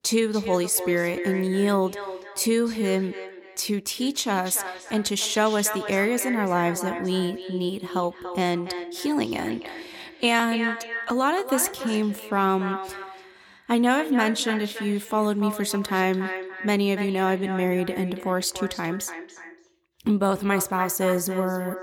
to the Holy Spirit and yield to Him to teach us and to show us the areas in our lives that we need help and healing in. And a lot of this came from. I know I've mentioned if you followed me for some time, many of you know I've been married and divorced two times. Both my spouses were